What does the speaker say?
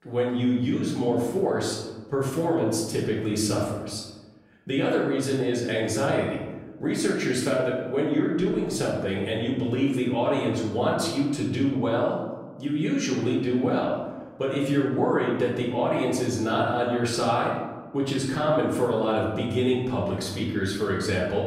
when you use more force, performance typically suffers. The other reason is anxiety. Researchers found that when you're doing something and you believe the audience wants you to do well, you usually do well. But if you're worried that the audience is not on your side, which is common for a lot of beginning public speakers, for example,